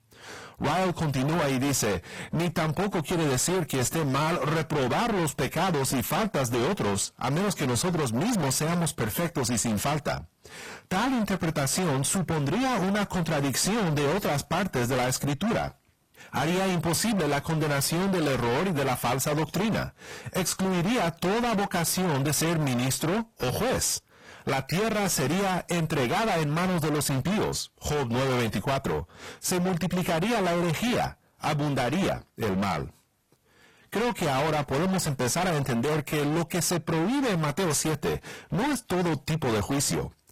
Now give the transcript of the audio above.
Ryle continúa y dice: Ni tampoco quiere decir que esté mal reprobar los pecados y faltas de otros, a menos que nosotros mismos seamos perfectos y sin falta. Tal interpretación supondría una contradicción de otras partes de la Escritura. Haría imposible la condenación del error y de la falsa doctrina. Excluiría toda vocación de ser ministro o juez. La tierra sería entregada en manos de los impíos. Job 9:24. Se multiplicaría la herejía, abundaría el mal. Creo que ahora podemos empezar a entender que lo que se prohíbe en Mateo 7 no es todo tipo de juicio.